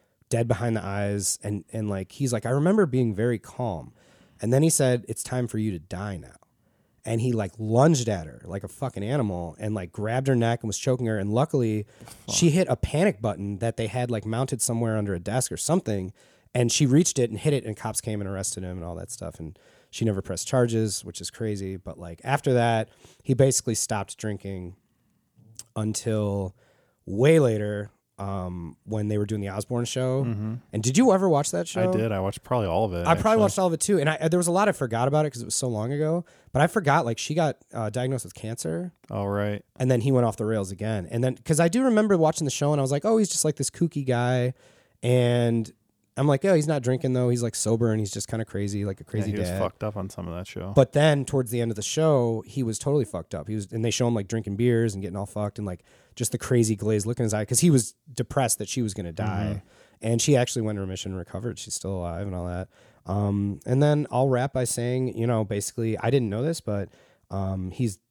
dead behind the eyes. And and like he's like, I remember being very calm, and then he said, "It's time for you to die now." and he like lunged at her like a fucking animal and like grabbed her neck and was choking her and luckily she hit a panic button that they had like mounted somewhere under a desk or something and she reached it and hit it and cops came and arrested him and all that stuff and she never pressed charges which is crazy but like after that he basically stopped drinking until way later um when they were doing the osborne show mm-hmm. and did you ever watch that show i did i watched probably all of it i actually. probably watched all of it too and I, there was a lot i forgot about it because it was so long ago but i forgot like she got uh, diagnosed with cancer all right and then he went off the rails again and then because i do remember watching the show and i was like oh he's just like this kooky guy and I'm like, yeah, oh, he's not drinking though. He's like sober and he's just kind of crazy, like a crazy yeah, he dad. He fucked up on some of that show. But then towards the end of the show, he was totally fucked up. He was, and they show him like drinking beers and getting all fucked and like just the crazy glaze look in his eye. Cause he was depressed that she was going to die. Mm-hmm. And she actually went to remission and recovered. She's still alive and all that. Um, and then I'll wrap by saying, you know, basically I didn't know this, but, um, he's